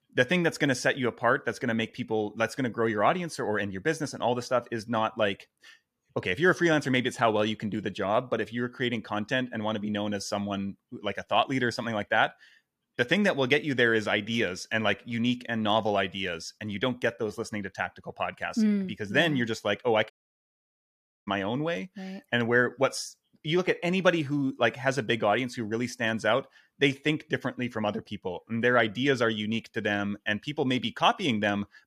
the thing that's going to set you apart. That's going to make people that's going to grow your audience or, or in your business and all this stuff is not like, OK, if you're a freelancer, maybe it's how well you can do the job. But if you're creating content and want to be known as someone like a thought leader or something like that. The thing that will get you there is ideas and like unique and novel ideas. And you don't get those listening to tactical podcasts mm-hmm. because then you're just like, oh, I can in my own way. Right. And where what's you look at anybody who like has a big audience who really stands out, they think differently from other people and their ideas are unique to them. And people may be copying them,